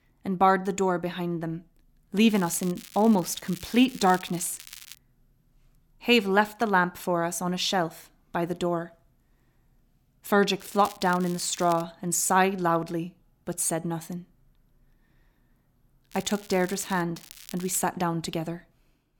and barred the door behind them, leaving us in almost complete darkness. Have left the lamp for us on a shelf by the door. Fergic flopped down in the straw and sighed loudly but said nothing i took deirdre's hand and we sat down together